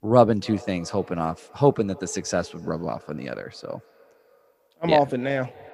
rubbing two things hoping off hoping that the success would rub off on the other so i'm yeah. off it now